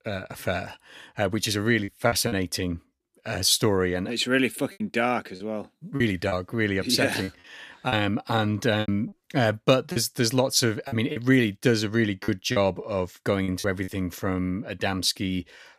affair, uh, which is a really fascinating uh, story. And it's really fucking dark as well. Really dark. Really upsetting. Yeah. Um, and um, uh, but there's there's lots of. I mean, it really does a really good job of going into everything from Adamski,